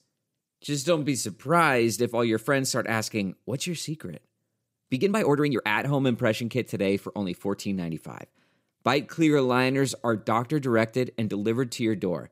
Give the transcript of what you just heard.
just don't be surprised if all your friends start asking what's your secret begin by ordering your at-home impression kit today for only $14.95 bite clear aligners are doctor directed and delivered to your door